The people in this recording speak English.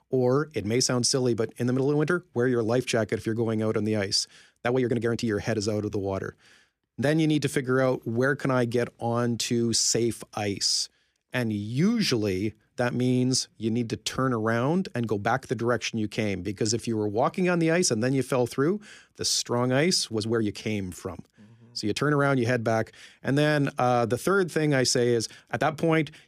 or it may sound silly, but in the middle of winter, wear your life jacket if you're going out on the ice. That way you're gonna guarantee your head is out of the water. Then you need to figure out where can I get onto safe ice. And usually that means you need to turn around and go back the direction you came. Because if you were walking on the ice and then you fell through, the strong ice was where you came from. Mm-hmm. So you turn around, you head back, and then uh, the third thing I say is, at that point,